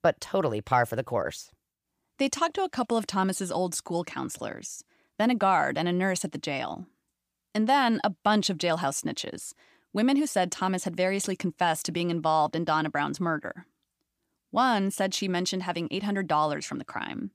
but totally par for the course. They talked to a couple of Thomas's old school counselors, then a guard and a nurse at the jail, and then a bunch of jailhouse snitches, women who said Thomas had variously confessed to being involved in Donna Brown's murder. One said she mentioned having $800 from the crime.